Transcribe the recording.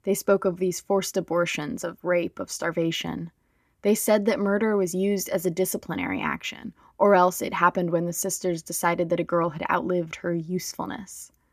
They spoke of these forced abortions, of rape, of starvation. They said that murder was used as a disciplinary action. Or else it happened when the sisters decided that a girl had outlived her usefulness.